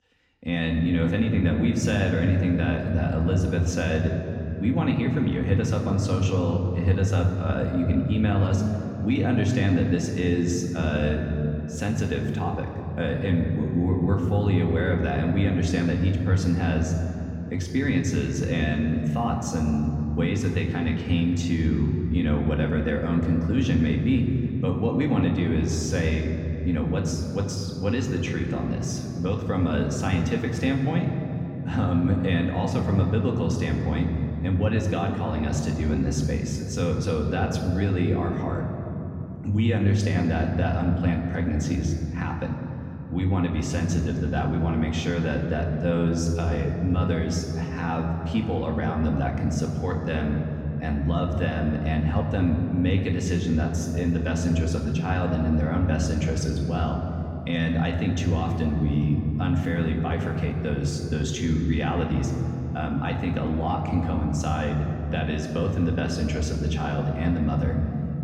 and you know if anything that we've said or anything that that elizabeth said we want to hear from you. Hit us up on social. Hit us up. Uh, you can email us. We understand that this is a sensitive topic, uh, and we're fully aware of that. And we understand that each person has experiences and thoughts and ways that they kind of came to you know whatever their own conclusion may be. But what we want to do is say, you know, what's what's what is the truth on this, both from a scientific standpoint um, and also from a biblical standpoint and what is god calling us to do in this space so so that's really our heart we understand that that unplanned pregnancies happen we want to be sensitive to that we want to make sure that that those uh, mothers have people around them that can support them and love them and help them make a decision that's in the best interest of the child and in their own best interest as well and i think too often we unfairly bifurcate those those two realities um, I think a lot can coincide that is both in the best interest of the child and the mother.